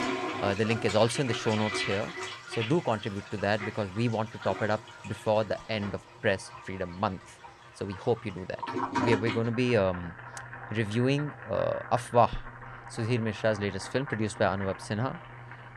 the link is also in the show notes here. So do contribute to that because we want to top it up before the end of Press Freedom Month. So we hope you do that. We are, we're going to be um, reviewing uh, Afwah, Sudhir Mishra's latest film produced by Anubhav Sinha. Uh,